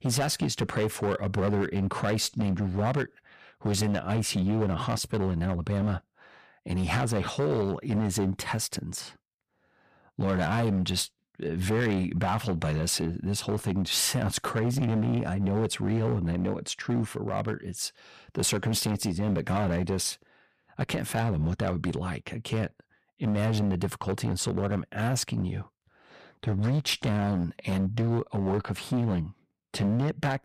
He's asking us to pray for a brother in Christ named Robert, who is in the ICU in a hospital in Alabama, and he has a hole in his intestines. Lord, I am just very baffled by this. This whole thing just sounds crazy to me. I know it's real and I know it's true for Robert. It's the circumstances in, but God, I just, I can't fathom what that would be like. I can't imagine the difficulty. And so, Lord, I'm asking you to reach down and do a work of healing to knit back